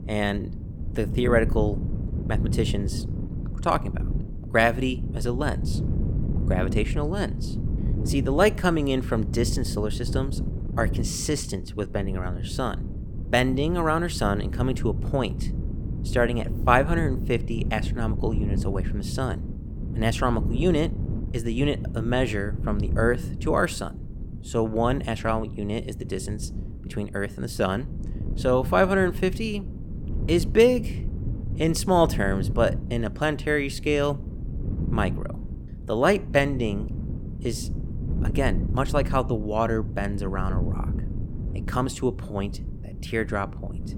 and the theoretical mathematicians. Talking about gravity as a lens, gravitational lens. See, the light coming in from distant solar systems are consistent with bending around our sun, bending around our sun and coming to a point starting at 550 astronomical units away from the sun. An astronomical unit is the unit of measure from the earth to our sun. So, one astronomical unit is the distance between earth and the sun. So, 550 is big in small terms but in a planetary scale micro the light bending is again much like how the water bends around a rock it comes to a point that teardrop point